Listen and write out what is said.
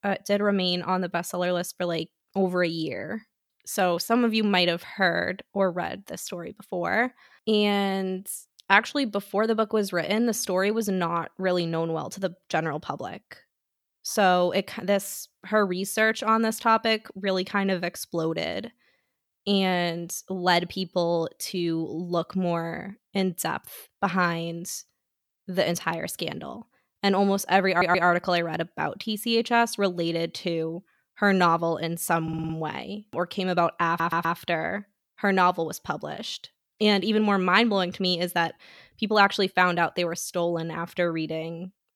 Uh, it did remain on the bestseller list for like over a year. So some of you might have heard or read this story before. And Actually before the book was written the story was not really known well to the general public. So it this her research on this topic really kind of exploded and led people to look more in depth behind the entire scandal. And almost every article I read about TCHS related to her novel in some way or came about after her novel was published. And even more mind blowing to me is that people actually found out they were stolen after reading